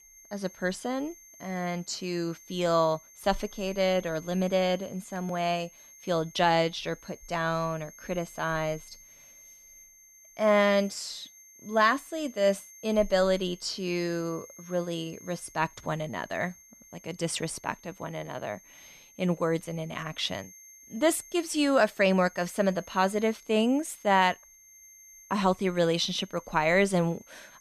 As a person, and to feel suffocated or limited in some way, feel judged or put down or criticized. And lastly, this inability to really respect one another, like a disrespect of one another in words and in action. This gives you a framework of some of the positive things that a healthy relationship requires. And